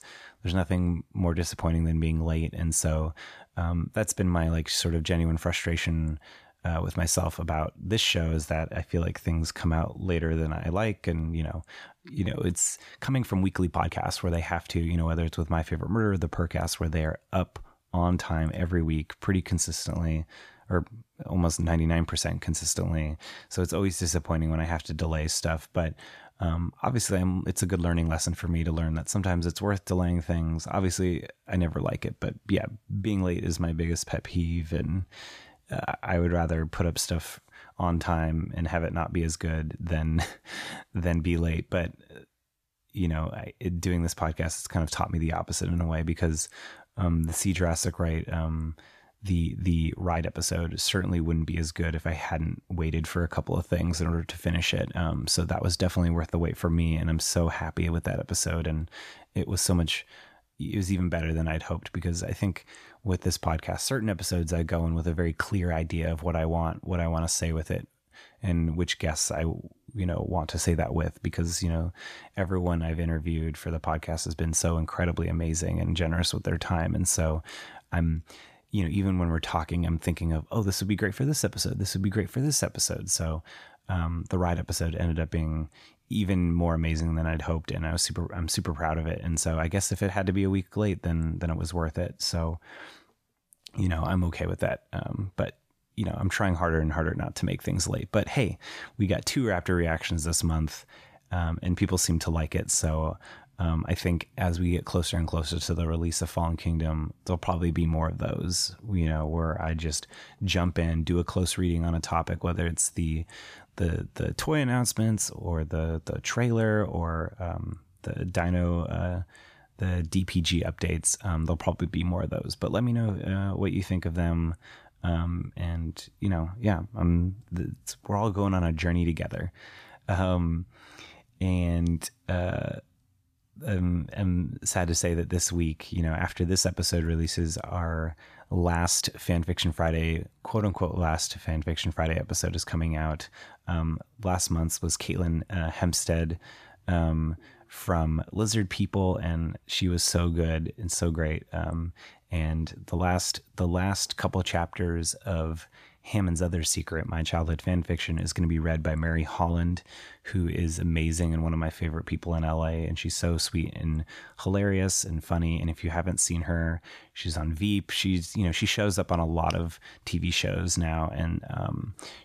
there's nothing more disappointing than being late. And so um, that's been my like sort of genuine frustration uh, with myself about this show is that I feel like things come out later than I like. And you know, you know, it's coming from weekly podcasts where they have to, you know, whether it's with my favorite murder, or the percast, where they are up on time every week pretty consistently. Or almost ninety nine percent consistently, so it's always disappointing when I have to delay stuff. But um, obviously, I'm, it's a good learning lesson for me to learn that sometimes it's worth delaying things. Obviously, I never like it, but yeah, being late is my biggest pet peeve, and uh, I would rather put up stuff on time and have it not be as good than than be late. But you know, I, it, doing this podcast has kind of taught me the opposite in a way because um, the sea Jurassic right. Um, the the ride episode it certainly wouldn't be as good if I hadn't waited for a couple of things in order to finish it. Um, so that was definitely worth the wait for me, and I'm so happy with that episode. And it was so much; it was even better than I'd hoped. Because I think with this podcast, certain episodes I go in with a very clear idea of what I want, what I want to say with it, and which guests I, you know, want to say that with. Because you know, everyone I've interviewed for the podcast has been so incredibly amazing and generous with their time, and so I'm you know even when we're talking i'm thinking of oh this would be great for this episode this would be great for this episode so um, the ride episode ended up being even more amazing than i'd hoped and i was super i'm super proud of it and so i guess if it had to be a week late then then it was worth it so you know i'm okay with that um, but you know i'm trying harder and harder not to make things late but hey we got two raptor reactions this month um, and people seem to like it so um, i think as we get closer and closer to the release of fallen kingdom there'll probably be more of those you know where i just jump in do a close reading on a topic whether it's the the the toy announcements or the the trailer or um, the dino uh, the dpg updates um, there'll probably be more of those but let me know uh, what you think of them um, and you know yeah I'm, we're all going on a journey together um, and uh am um, sad to say that this week you know after this episode releases our last fan fiction friday quote-unquote last fan fiction friday episode is coming out um last month's was caitlin uh, hempstead um from lizard people and she was so good and so great um and the last the last couple chapters of Hammond's other secret. My childhood fan fiction is going to be read by Mary Holland, who is amazing and one of my favorite people in LA, and she's so sweet and hilarious and funny. And if you haven't seen her, she's on Veep. She's you know she shows up on a lot of TV shows now, and um,